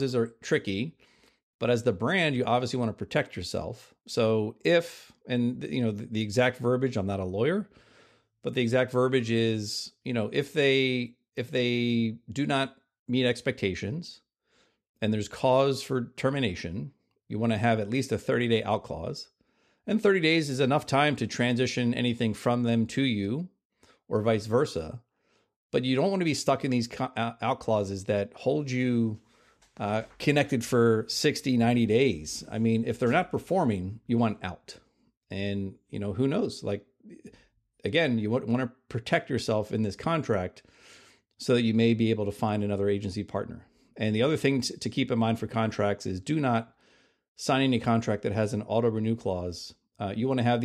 are tricky, but as the brand you obviously want to protect yourself. So if and you know the, the exact verbiage I'm not a lawyer, but the exact verbiage is, you know, if they if they do not meet expectations and there's cause for termination, you want to have at least a 30-day out clause. And 30 days is enough time to transition anything from them to you or vice versa but you don't want to be stuck in these co- out clauses that hold you uh, connected for 60 90 days i mean if they're not performing you want out and you know who knows like again you want to protect yourself in this contract so that you may be able to find another agency partner and the other thing to keep in mind for contracts is do not sign any contract that has an auto renew clause uh, you want to have